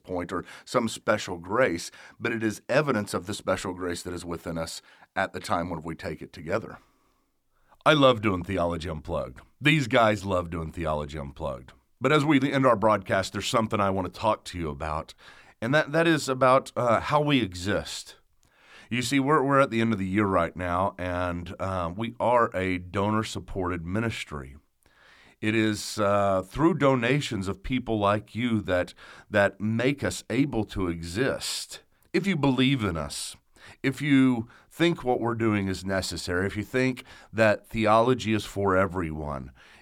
point or some special grace, but it is evidence of the special grace that is within us at the time when we take it together. I love doing Theology Unplugged. These guys love doing Theology Unplugged. But as we end our broadcast, there's something I want to talk to you about, and that, that is about uh, how we exist. You see, we're, we're at the end of the year right now, and uh, we are a donor supported ministry. It is uh, through donations of people like you that, that make us able to exist. If you believe in us, if you think what we're doing is necessary, if you think that theology is for everyone,